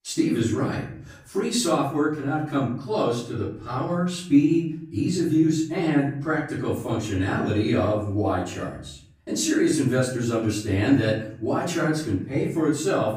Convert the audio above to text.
Steve is right. Free software cannot come close to the power, speed, ease of use, and practical functionality of YCharts. And serious investors understand that YCharts can pay for itself